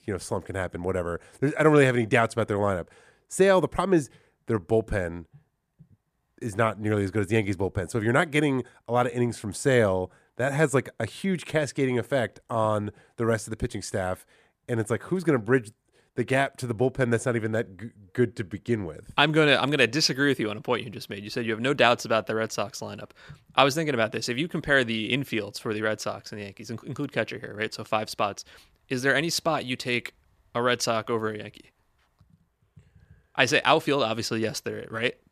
you know slump can happen whatever There's, i don't really have any doubts about their lineup sale the problem is their bullpen is not nearly as good as the yankees bullpen so if you're not getting a lot of innings from sale that has like a huge cascading effect on the rest of the pitching staff and it's like who's going to bridge the gap to the bullpen—that's not even that g- good to begin with. I'm going to I'm going to disagree with you on a point you just made. You said you have no doubts about the Red Sox lineup. I was thinking about this. If you compare the infields for the Red Sox and the Yankees, in- include catcher here, right? So five spots. Is there any spot you take a Red Sox over a Yankee? I say outfield. Obviously, yes, they're it, right?